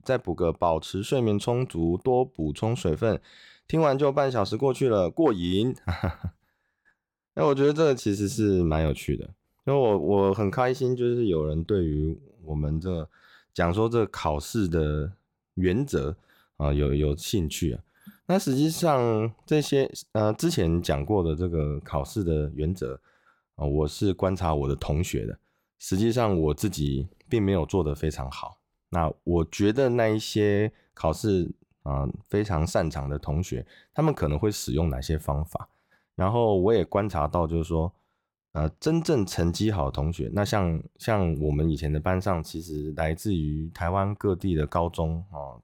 再补个保持睡眠充足，多补充水分。听完就半小时过去了，过瘾。哎 ，我觉得这个其实是蛮有趣的，因为我我很开心，就是有人对于我们这个、讲说这考试的原则啊、呃、有有兴趣啊。那实际上这些呃之前讲过的这个考试的原则啊、呃，我是观察我的同学的，实际上我自己并没有做的非常好。那我觉得那一些考试。啊、呃，非常擅长的同学，他们可能会使用哪些方法？然后我也观察到，就是说，呃，真正成绩好的同学，那像像我们以前的班上，其实来自于台湾各地的高中，哦、呃